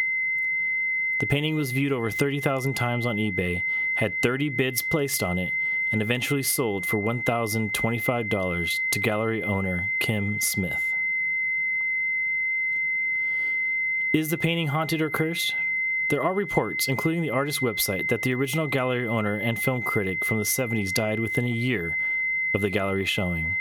The painting was viewed over 30,000 times on eBay, had 30 bids placed on it and eventually sold for $1025 to gallery owner kim smith. is the painting haunted or cursed there are reports including the artist's website that the original gallery owner and film critic from the seventies died within a year of the gallery showing